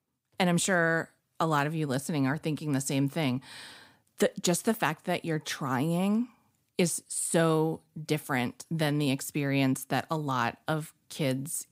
and i'm sure a lot of you listening are thinking the same thing. The, just the fact that you're trying is so different than the experience that a lot of kids